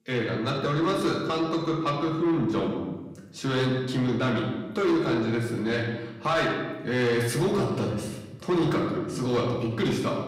映画になっております。監督パク・フン・ジョン、主演キム・ダミという感じですね。はい。えー、すごかったです。とにかくすごかった。びっくりした